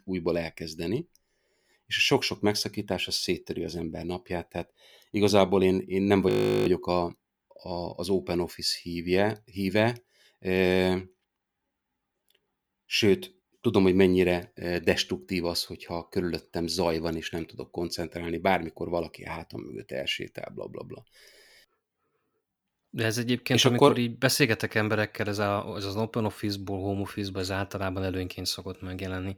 újból elkezdeni. És a sok-sok megszakítás, az széttörő az ember napját. Tehát igazából én én nem vagyok a, a, az open office hívje, híve, sőt, tudom, hogy mennyire destruktív az, hogyha körülöttem zaj van, és nem tudok koncentrálni, bármikor valaki a hátam mögött elsétál, blablabla. Bla. De ez egyébként, és amikor akkor, így beszélgetek emberekkel, ez, a, ez, az open office-ból, home office ez általában előnyként szokott megjelenni.